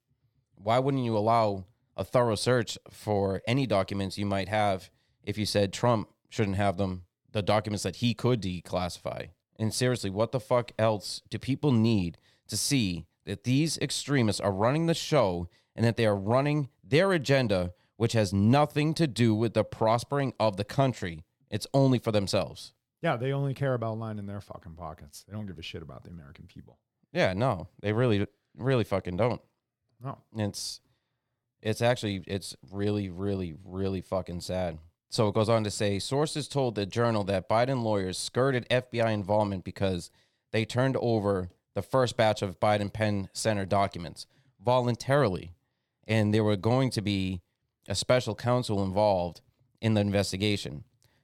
Why wouldn't you allow a thorough search for any documents you might have if you said Trump shouldn't have them, the documents that he could declassify? And seriously, what the fuck else do people need to see that these extremists are running the show and that they are running their agenda, which has nothing to do with the prospering of the country? It's only for themselves. Yeah, they only care about lining their fucking pockets. They don't give a shit about the American people yeah no, they really really fucking don't no, it's it's actually it's really, really, really fucking sad. So it goes on to say, sources told the journal that Biden lawyers skirted FBI involvement because they turned over the first batch of Biden Penn Center documents voluntarily, and there were going to be a special counsel involved in the investigation.